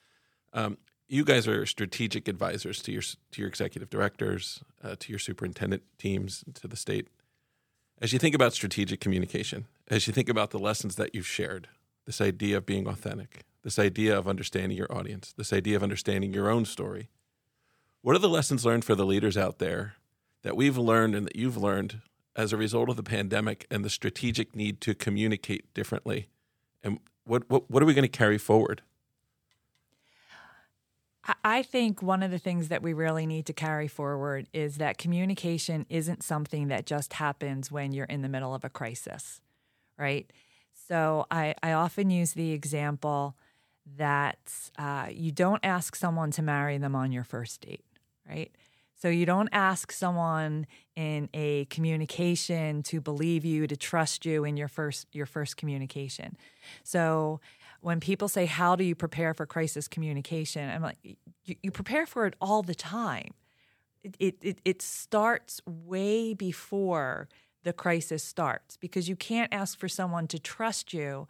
you guys are strategic advisors to your to your executive directors uh, to your superintendent teams to the state. as you think about strategic communication, as you think about the lessons that you've shared, this idea of being authentic, this idea of understanding your audience, this idea of understanding your own story, what are the lessons learned for the leaders out there that we've learned and that you've learned? As a result of the pandemic and the strategic need to communicate differently? And what, what, what are we going to carry forward? I think one of the things that we really need to carry forward is that communication isn't something that just happens when you're in the middle of a crisis, right? So I, I often use the example that uh, you don't ask someone to marry them on your first date, right? So you don't ask someone in a communication to believe you to trust you in your first your first communication. So when people say, "How do you prepare for crisis communication?" I'm like, "You prepare for it all the time. It it, it it starts way before the crisis starts because you can't ask for someone to trust you